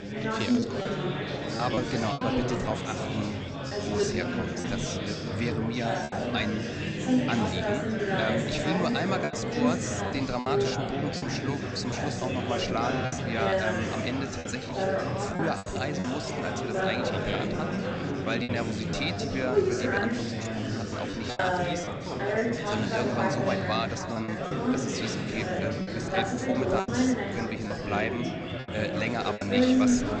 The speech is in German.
In faires Gold. Aber genau, aber bitte darauf achten, wo es herkommt. Das äh, wäre mir ein Anliegen. Ähm, ich will nur einmal ganz kurz den dramatischen Bogen zum, Schlu- zum Schluss auch nochmal schlagen, dass wir ähm, am Ende tatsächlich früher abreisen mussten, als wir das eigentlich okay. geplant hatten, weil die Nervosität, die wir, über die wir anfangs gesprochen hatten, auch nicht nachließ. Oh sondern irgendwann so weit war, dass man, dass es hieß, okay, bis 11 Uhr vormittags können wir hier noch bleiben, äh, länger aber nicht. Was